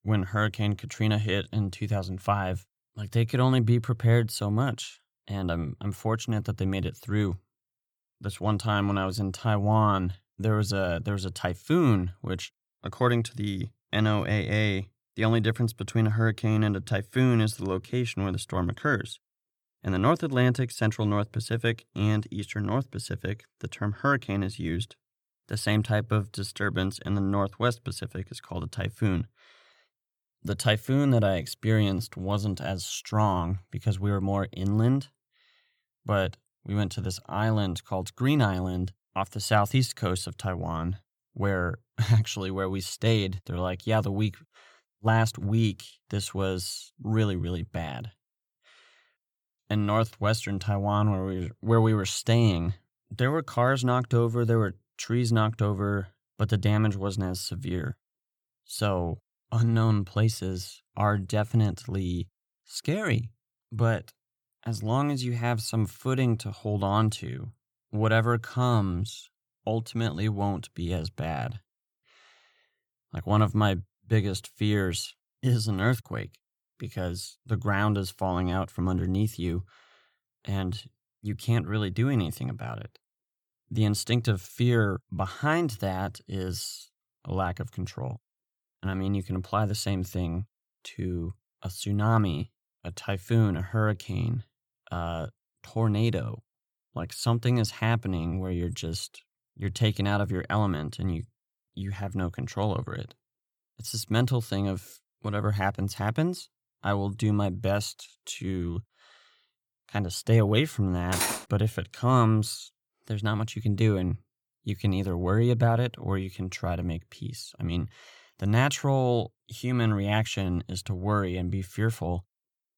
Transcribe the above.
when hurricane katrina hit in 2005 like they could only be prepared so much and i'm, I'm fortunate that they made it through this one time when i was in taiwan there was a there was a typhoon which according to the noaa the only difference between a hurricane and a typhoon is the location where the storm occurs. In the North Atlantic, Central North Pacific, and Eastern North Pacific, the term hurricane is used. The same type of disturbance in the Northwest Pacific is called a typhoon. The typhoon that I experienced wasn't as strong because we were more inland, but we went to this island called Green Island off the southeast coast of Taiwan where actually where we stayed. They're like, yeah, the week last week this was really really bad in northwestern taiwan where we where we were staying there were cars knocked over there were trees knocked over but the damage wasn't as severe so unknown places are definitely scary but as long as you have some footing to hold on to whatever comes ultimately won't be as bad like one of my biggest fears is an earthquake because the ground is falling out from underneath you and you can't really do anything about it the instinctive fear behind that is a lack of control and i mean you can apply the same thing to a tsunami a typhoon a hurricane a tornado like something is happening where you're just you're taken out of your element and you you have no control over it it's this mental thing of whatever happens happens. I will do my best to kind of stay away from that, but if it comes, there's not much you can do, and you can either worry about it or you can try to make peace. I mean, the natural human reaction is to worry and be fearful,